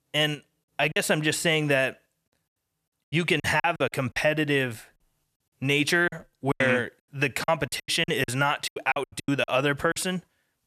And I guess I'm just saying that you can have a competitive nature where mm-hmm. the competition is not to outdo the other person,